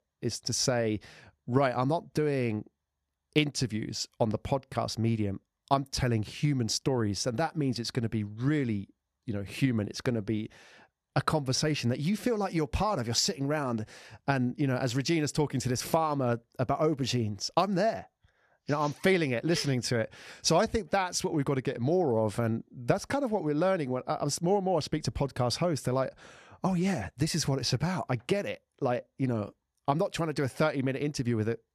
is to say, right, I'm not doing interviews on the podcast medium. I'm telling human stories. And that means it's going to be really, you know, human. It's going to be a conversation that you feel like you're part of. You're sitting around, and, you know, as Regina's talking to this farmer about aubergines, I'm there. You know, I'm feeling it, listening to it. So I think that's what we've got to get more of, and that's kind of what we're learning. When I uh, more and more I speak to podcast hosts, they're like, "Oh yeah, this is what it's about. I get it." Like, you know, I'm not trying to do a 30 minute interview with a,